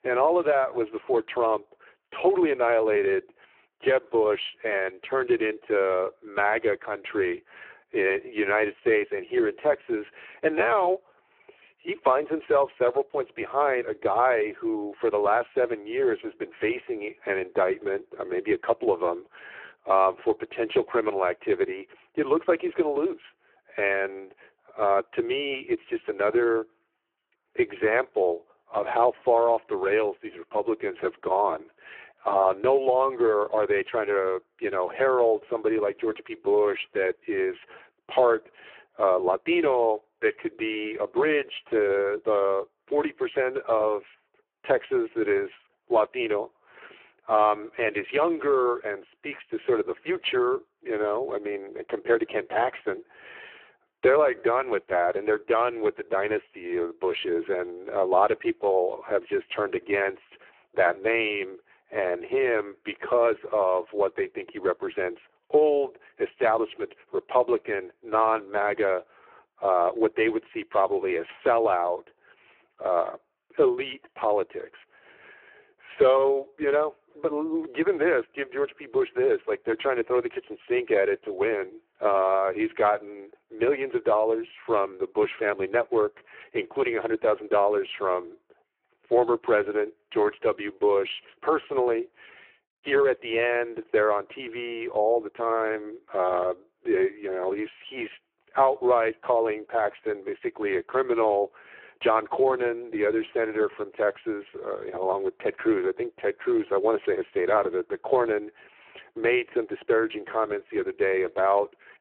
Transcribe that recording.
And all of that was before Trump totally annihilated Jeb Bush and turned it into MAGA country in, in the United States and here in Texas. And now, he finds himself several points behind a guy who, for the last seven years, has been facing an indictment or maybe a couple of them um, for potential criminal activity. It looks like he's going to lose, and uh, to me, it's just another example of how far off the rails these Republicans have gone. Uh, no longer are they trying to, you know, herald somebody like George P. Bush that is part uh, Latino. That could be a bridge to the 40% of Texas that is Latino um, and is younger and speaks to sort of the future, you know. I mean, compared to Ken Paxton, they're like done with that and they're done with the dynasty of the Bushes. And a lot of people have just turned against that name and him because of what they think he represents old establishment Republican, non MAGA. Uh, what they would see probably as sellout uh, elite politics. So, you know, but l- given this, give George P. Bush this, like they're trying to throw the kitchen sink at it to win. Uh, he's gotten millions of dollars from the Bush family network, including $100,000 from former president George W. Bush personally. Here at the end, they're on TV all the time. Uh, they, you know, he's, he's, Outright calling Paxton basically a criminal. John Cornyn, the other senator from Texas, uh, you know, along with Ted Cruz, I think Ted Cruz, I want to say, has stayed out of it, but Cornyn made some disparaging comments the other day about